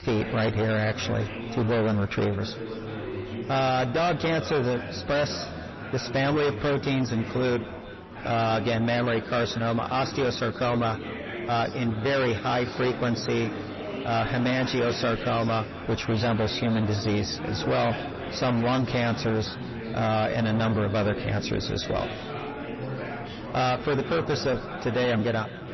feet right here, actually, two golden retrievers. Uh, dog cancers that express this family of proteins include, uh, again, mammary carcinoma, osteosarcoma uh, in very high frequency, uh, hemangiosarcoma, which resembles human disease as well, some lung cancers, uh, and a number of other cancers as well. Uh, for the purpose of today, I'm going